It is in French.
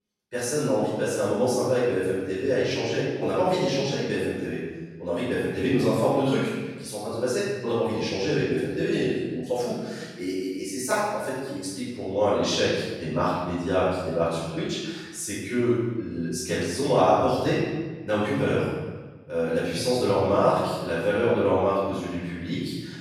Personne n'a envie de passer un moment sympa avec BFM TV. À échanger, avec... on n'a pas envie d'échanger avec BFM TV. On a envie que BFM TV nous informe de trucs qui sont en train de se passer. Mais on n'a pas envie d'échanger avec BFM TV. On s'en fout. Et, et, et c'est ça, en fait, qui explique pour moi l'échec des marques médias qui débarquent sur Twitch. C'est que le, ce qu'elles ont à apporter n'a aucune valeur. Euh, la puissance de leur marque, la valeur de leur marque aux yeux du public, euh,